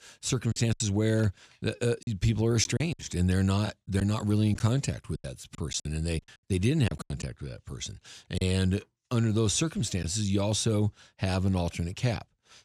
circumstances where uh, people are estranged and they're not they're not really in contact with that person and they they didn't have contact with that person and under those circumstances you also have an alternate cap